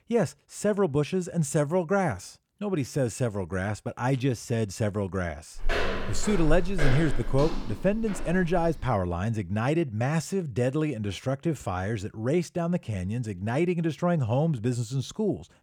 Yes, several bushes and several grass. Nobody says several grass, but I just said several grass. The suit alleges, and here's the quote Defendants' energized power lines ignited massive, deadly, and destructive fires that raced down the canyons, igniting and destroying homes, businesses, and schools.